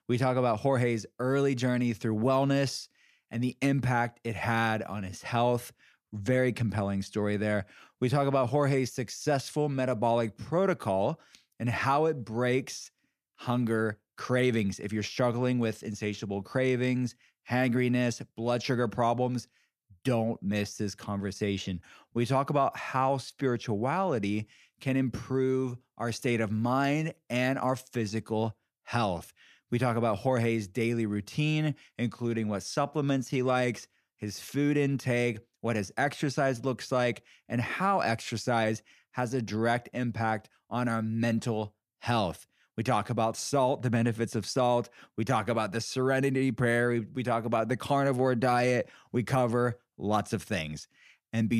we talk about Jorge's early journey through wellness and the impact it had on his health very compelling story there. We talk about Jorge's successful metabolic protocol and how it breaks hunger cravings. If you're struggling with insatiable cravings, hangriness, blood sugar problems, don't miss this conversation. We talk about how spirituality can improve our state of mind and our physical health. We talk about Jorge's daily routine including what supplements he likes, his food intake, his exercise looks like and how exercise has a direct impact on our mental health we talk about salt the benefits of salt we talk about the serenity prayer we, we talk about the carnivore diet we cover lots of things and be